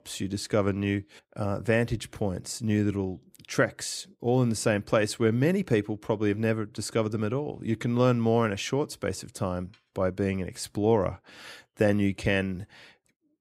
you discover new uh, vantage points, new little treks, all in the same place where many people probably have never discovered them at all. You can learn more in a short space of time by being an explorer than you can,